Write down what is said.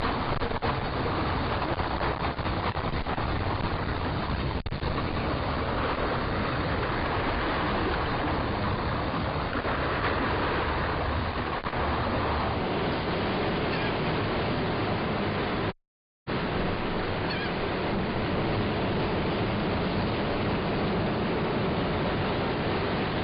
Und äh, da ist es, früher hätte ich noch gesagt, ach, die Woche ist einfach scheiße, die jetzt kommt. Heute denke ich mir bei jedem einzelnen Tag, also eine Stunde ist noch okay, aber bei jedem Tag denke ich mir, nee, wenn sowas passiert, will ich mir nicht anbieten, den Tag abzuhaken und den ganzen Tag in diesem Gefühl zu schwelgen oder mich da drin sein zu lassen. Nee, ich will mir anbieten, was mache ich?